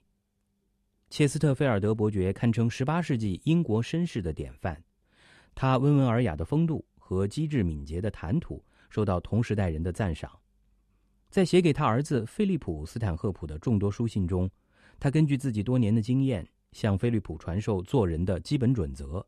》。切斯特菲尔德伯爵堪称18世纪英国绅士的典范，他温文尔雅的风度和机智敏捷的谈吐受到同时代人的赞赏。在写给他儿子菲利普·斯坦赫普的众多书信中，他根据自己多年的经验，向菲利普传授做人的基本准则